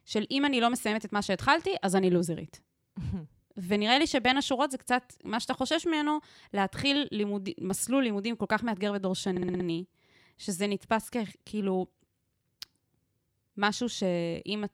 של אם אני לא מסיימת את מה שהתחלתי, אז אני לוזרית. ונראה לי שבין השורות זה קצת מה שאתה חושש ממנו, להתחיל לימודים, מסלול לימודים כל כך מאתגר ודורשני, שזה נתפס ככאילו משהו שאם